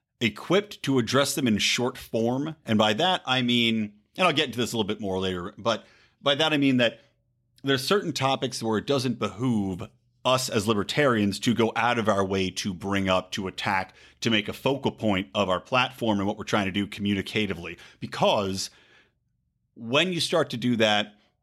equipped to address them in short form. And by that, I mean. And I'll get into this a little bit more later. But by that, I mean that there are certain topics where it doesn't behoove us as libertarians to go out of our way to bring up, to attack, to make a focal point of our platform and what we're trying to do communicatively. Because when you start to do that,